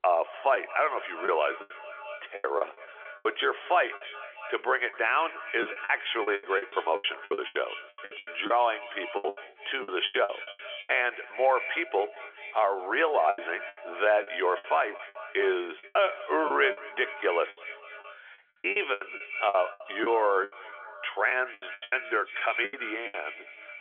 uh, fight, I don't know if you realize this, Tara, but your fight to bring it down is actually a great promotion for the show. It's drawing people to the show, and more people are realizing that your fight is a ridiculous. Even uh, your transgender comedian,